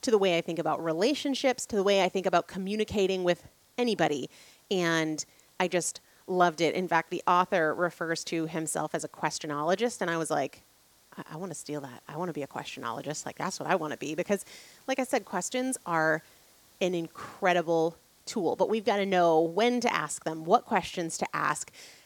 to the way I think about relationships, to the way I think about communicating with anybody. And I just loved it. In fact, the author refers to himself as a questionologist and I was like I want to steal that. I want to be a questionologist. Like, that's what I want to be. Because, like I said, questions are an incredible tool, but we've got to know when to ask them, what questions to ask,